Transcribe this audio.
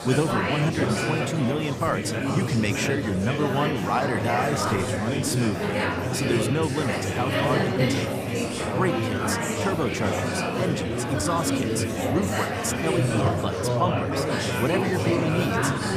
With over 122 million parts, you can make sure your number one ride or die stays running smoothly, so there's no limit to how far you can take it. Brake kits, turbochargers, engines, exhaust kits, roof racks, LED headlights, bumpers, whatever your baby needs,